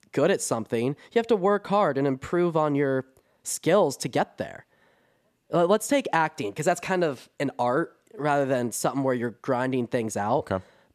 good at something, you have to work hard and improve on your skills to get there. Let's take acting, because that's kind of an art rather than something where you're grinding things out. Okay.